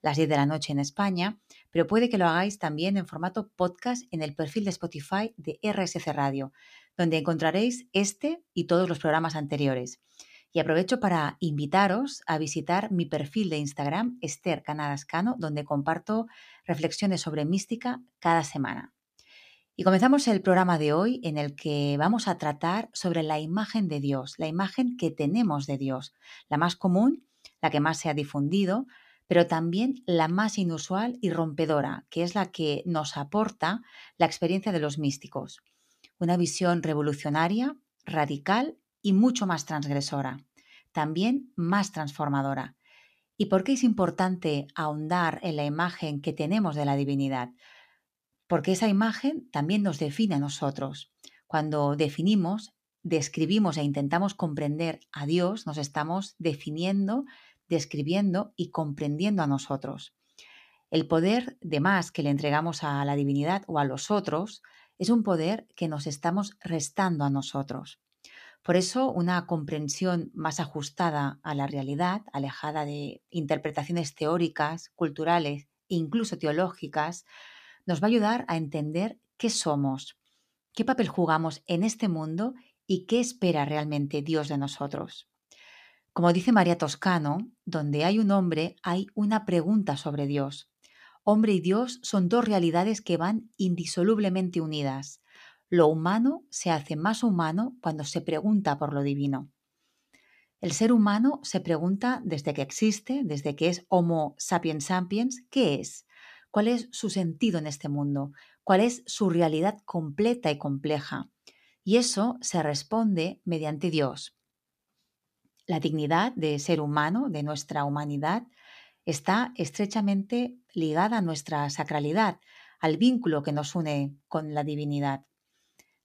las 10 de la noche en España, pero puede que lo hagáis también en formato podcast en el perfil de Spotify de RSC Radio, donde encontraréis este y todos los programas anteriores. Y aprovecho para invitaros a visitar mi perfil de Instagram, Esther Canadas Cano, donde comparto reflexiones sobre mística cada semana. Y comenzamos el programa de hoy en el que vamos a tratar sobre la imagen de Dios, la imagen que tenemos de Dios, la más común, la que más se ha difundido, pero también la más inusual y rompedora, que es la que nos aporta la experiencia de los místicos. Una visión revolucionaria, radical y mucho más transgresora, también más transformadora. ¿Y por qué es importante ahondar en la imagen que tenemos de la divinidad? Porque esa imagen también nos define a nosotros. Cuando definimos, describimos e intentamos comprender a Dios, nos estamos definiendo, describiendo y comprendiendo a nosotros. El poder de más que le entregamos a la divinidad o a los otros es un poder que nos estamos restando a nosotros. Por eso una comprensión más ajustada a la realidad, alejada de interpretaciones teóricas, culturales, incluso teológicas, nos va a ayudar a entender qué somos, qué papel jugamos en este mundo y qué espera realmente Dios de nosotros. Como dice María Toscano, donde hay un hombre, hay una pregunta sobre Dios. Hombre y Dios son dos realidades que van indisolublemente unidas. Lo humano se hace más humano cuando se pregunta por lo divino. El ser humano se pregunta desde que existe, desde que es Homo sapiens sapiens, qué es cuál es su sentido en este mundo, cuál es su realidad completa y compleja. Y eso se responde mediante Dios. La dignidad de ser humano, de nuestra humanidad, está estrechamente ligada a nuestra sacralidad, al vínculo que nos une con la divinidad.